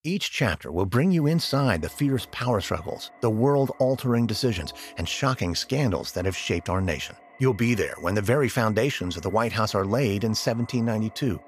Each chapter will bring you inside the fierce power struggles, the world altering decisions, and shocking scandals that have shaped our nation. You'll be there when the very foundations of the White House are laid in 1792,